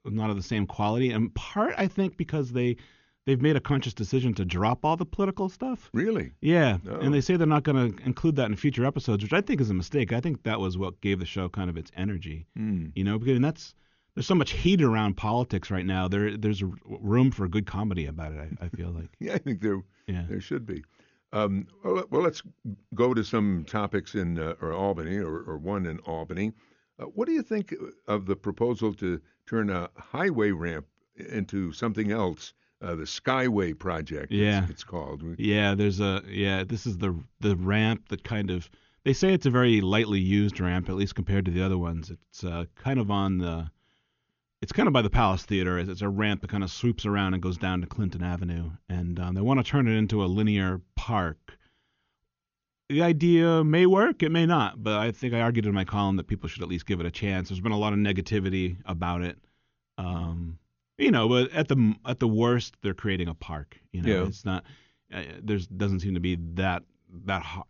not of the same quality and part I think because they. They've made a conscious decision to drop all the political stuff. Really? Yeah, oh. and they say they're not going to include that in future episodes, which I think is a mistake. I think that was what gave the show kind of its energy, mm. you know. Because and that's there's so much heat around politics right now. There there's room for good comedy about it. I, I feel like. yeah, I think there yeah. there should be. Um, well, let's go to some topics in uh, or Albany or, or one in Albany. Uh, what do you think of the proposal to turn a highway ramp into something else? Uh, the skyway project yeah it's, it's called yeah there's a yeah this is the the ramp that kind of they say it's a very lightly used ramp at least compared to the other ones it's uh, kind of on the it's kind of by the palace theater it's a ramp that kind of swoops around and goes down to clinton avenue and um, they want to turn it into a linear park the idea may work it may not but i think i argued in my column that people should at least give it a chance there's been a lot of negativity about it um, you know, but at the at the worst, they're creating a park. You know, yeah. it's not uh, there's doesn't seem to be that that